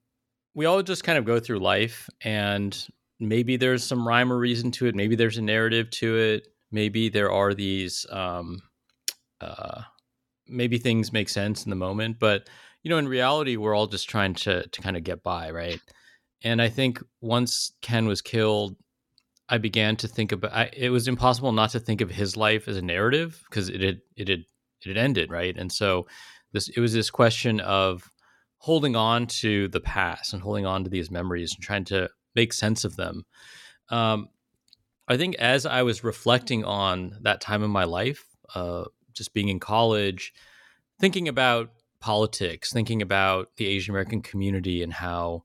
we all just kind of go through life and maybe there's some rhyme or reason to it, maybe there's a narrative to it, maybe there are these um uh, maybe things make sense in the moment, but you know, in reality, we're all just trying to to kind of get by, right? And I think once Ken was killed, I began to think about. I, it was impossible not to think of his life as a narrative because it had, it had, it had ended, right? And so this it was this question of holding on to the past and holding on to these memories and trying to make sense of them. Um, I think as I was reflecting on that time in my life, uh, just being in college, thinking about. Politics, thinking about the Asian American community and how